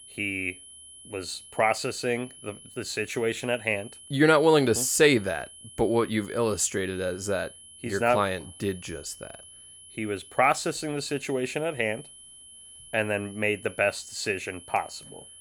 He was processing the the situation at hand. You're not willing to mm-hmm. say that, but what you've illustrated is that He's Your not, client did just that. He was processing the situation at hand and then made the best decision possible.